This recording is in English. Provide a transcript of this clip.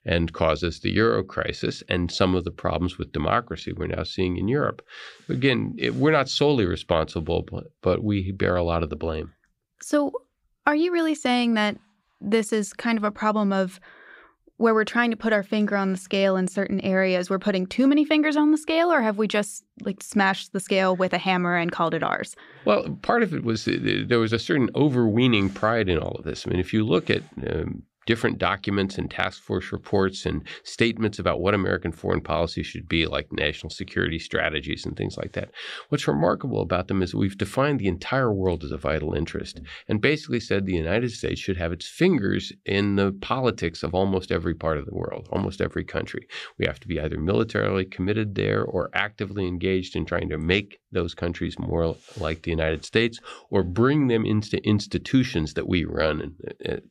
and causes the euro crisis and some of the problems with democracy we're now seeing in europe again it, we're not solely responsible but but we bear a lot of the blame so are you really saying that this is kind of a problem of where we're trying to put our finger on the scale in certain areas we're putting too many fingers on the scale or have we just like smashed the scale with a hammer and called it ours well part of it was there was a certain overweening pride in all of this i mean if you look at um Different documents and task force reports and statements about what American foreign policy should be, like national security strategies and things like that. What's remarkable about them is we've defined the entire world as a vital interest and basically said the United States should have its fingers in the politics of almost every part of the world, almost every country. We have to be either militarily committed there or actively engaged in trying to make. Those countries more like the United States, or bring them into institutions that we run and uh,